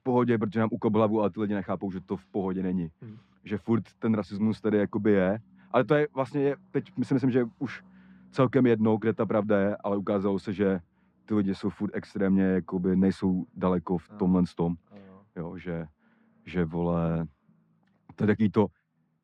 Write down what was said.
pohodě, protože nám ukop ale ty lidi nechápou, že to v pohodě není, mm. že furt ten rasismus tady je, ale to je vlastně, je, teď my si myslím, že už celkem jednou, kde ta pravda je, ale ukázalo se, že ty lidi jsou furt extrémně, jakoby nejsou daleko v tomhle s tom, jo, že, že vole, to je taky to,